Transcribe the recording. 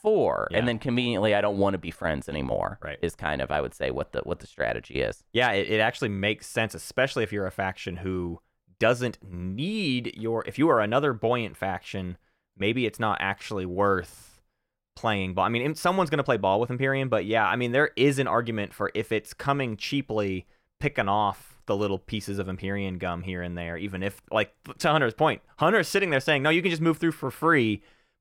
yeah. and then conveniently I don't want to be friends anymore, right. is kind of, I would say, what the, what the strategy is. Yeah, it, it actually makes sense, especially if you're a faction who doesn't need your if you are another buoyant faction maybe it's not actually worth playing ball i mean someone's going to play ball with empyrean but yeah i mean there is an argument for if it's coming cheaply picking off the little pieces of empyrean gum here and there even if like to hunter's point hunter's sitting there saying no you can just move through for free